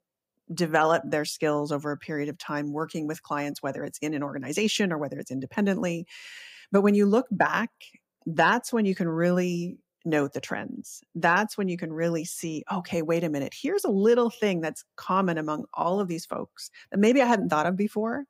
developed their skills over a period of time working with clients, whether it's in an organization or whether it's independently. But when you look back, that's when you can really note the trends. That's when you can really see, okay, wait a minute. Here's a little thing that's common among all of these folks that maybe I hadn't thought of before.